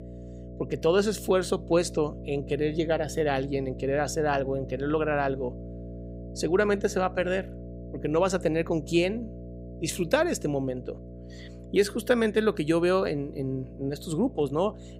porque todo ese esfuerzo puesto en querer llegar a ser alguien, en querer hacer algo, en querer lograr algo, seguramente se va a perder, porque no vas a tener con quién disfrutar este momento. Y es justamente lo que yo veo en, en, en estos grupos, ¿no?